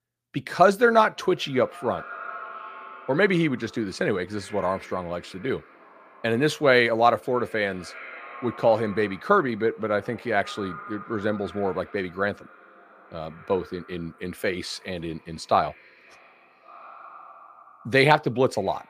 because they're not twitchy up front. Or maybe he would just do this anyway, because this is what Armstrong likes to do. And in this way, a lot of Florida fans would call him Baby Kirby, but but I think he actually it resembles more of like Baby Grantham, uh, both in in in face and in in style. They have to blitz a lot,